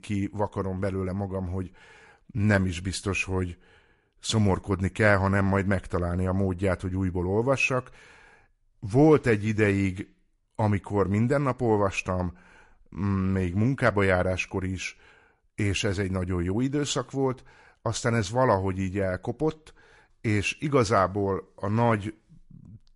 kivakarom belőle magam, hogy nem is biztos, hogy szomorkodni kell, hanem majd megtalálni a módját, hogy újból olvassak. Volt egy ideig, amikor minden nap olvastam, még munkába járáskor is, és ez egy nagyon jó időszak volt, aztán ez valahogy így elkopott, és igazából a nagy